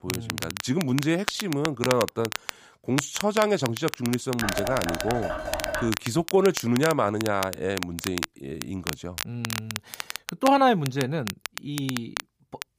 지금 문제의 핵심은 그런 어떤 공수처장의 정치적 중립성 문제가 아니고 그 기소권을 주느냐 마느냐의 문제인 거죠. 음, 또 하나의 문제는 이